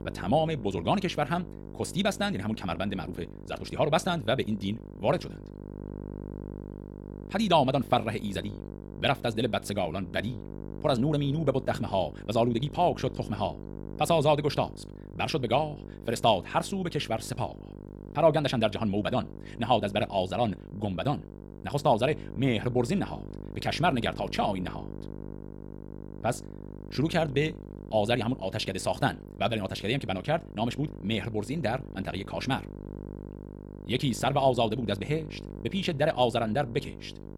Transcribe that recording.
و تمام بزرگان کشور هم کستی بستند یعنی همون کمربند معروف زرتشتی ها رو بستند و به این دین وارد شدند پدید آمدان فرح ایزدی برفت از دل بدسگالان بدی پر از نور مینو به بود دخمه ها و زالودگی پاک شد تخمه ها پس آزاد گشتاسب برشد به گاه فرستاد هر سو به کشور سپا پراگندشان در جهان موبدان نهاد از بر آزران گمبدان نخست آزر مهر برزین نهاد به کشمر نگر تا چه این نهاد پس شروع کرد به آزر یه همون آتشکده ساختن و اولین آتشکده هم که بنا کرد نامش بود مهر برزین در منطقه کاشمر یکی سر و آزاده بود از بهشت به پیش در آزرندر بکشت